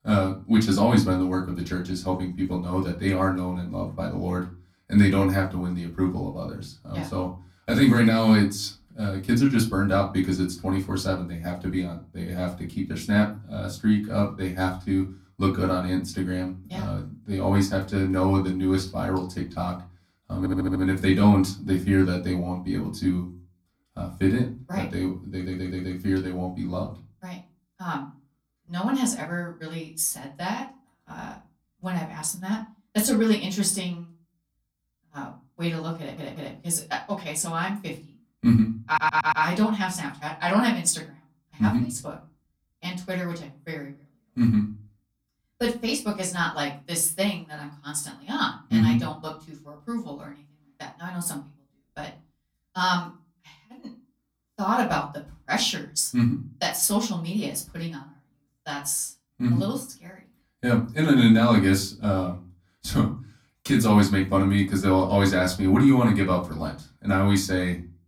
which has always been the work of the church is helping people know that they are known and loved by the lord and they don't have to win the approval of others um, yeah. so i think right now it's uh, kids are just burned out because it's 24-7 they have to be on they have to keep their snap uh, streak up they have to look good on instagram yeah. uh, they always have to know the newest viral tiktok um, and if they don't they fear that they won't be able to uh, fit in but right. they, they fear they won't be loved. Right. Um, no one has ever really said that uh, when I've asked them that. That's a really interesting uh, way to look at it because, okay, so I'm 50. Mm-hmm. I don't have Snapchat. I don't have Instagram. I have mm-hmm. Facebook and Twitter, which I very rarely do. Mm-hmm. But Facebook is not like this thing that I'm constantly on and mm-hmm. I don't look to for approval or anything like that. Now, I know some people do, but um, I hadn't thought about the pressures mm-hmm. that social media is putting on our that's mm-hmm. a little scary yeah in an analogous um, so kids always make fun of me because they'll always ask me what do you want to give up for lent and i always say